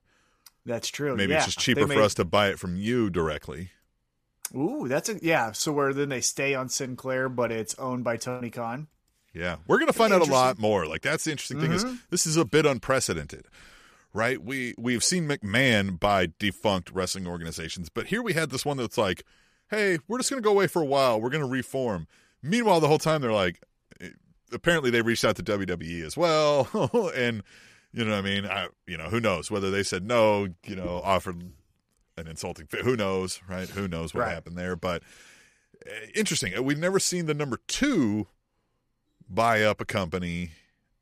That's true. Maybe yeah. it's just cheaper may- for us to buy it from you directly. Ooh, that's a yeah. So where then they stay on Sinclair, but it's owned by Tony Khan. Yeah, we're gonna find that's out a lot more. Like that's the interesting mm-hmm. thing is this is a bit unprecedented, right? We we've seen McMahon buy defunct wrestling organizations, but here we had this one that's like, hey, we're just gonna go away for a while. We're gonna reform. Meanwhile, the whole time they're like, apparently they reached out to WWE as well, and you know what I mean. I you know who knows whether they said no. You know, offered an insulting fit, who knows right who knows what right. happened there but uh, interesting we've never seen the number 2 buy up a company